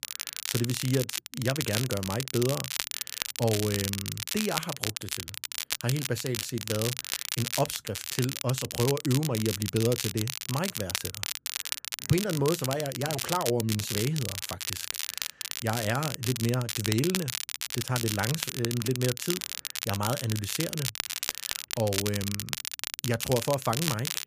Så det vil sige, at jeg vil gerne gøre Mike bedre, og det jeg har brugt det til har helt basalt set været en opskrift til, også at prøve at øve mig i at blive bedre til det, Mike værdsætter. På en eller anden måde, så var jeg, jeg er jo klar over mine svagheder, faktisk. Jeg er lidt mere dvælende. Det tager lidt, lang, øh, lidt mere tid. Jeg er meget analyserende. Og øh, jeg tror, for at fange Mike,